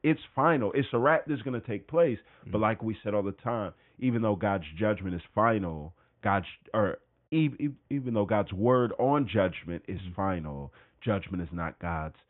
it's final it's a wrap that's going to take place mm. but like we said all the time even though god's judgment is final god's or even, even though god's word on judgment is final judgment is not god's